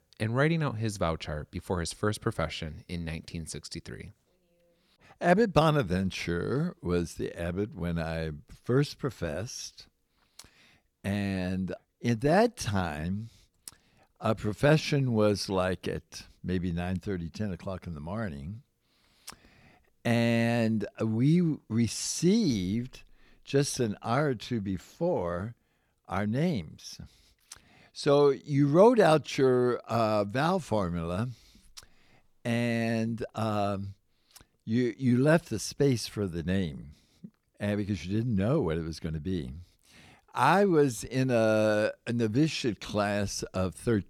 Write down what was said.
and writing out his vow chart before his first profession in 1963. Abbot Bonaventure was the abbot when I first professed, and at that time, a profession was like at maybe nine thirty, ten o'clock in the morning, and we received just an hour or two before our names. So you wrote out your uh, vow formula, and uh, you, you left the space for the name, and because you didn't know what it was going to be, I was in a, a novitiate class of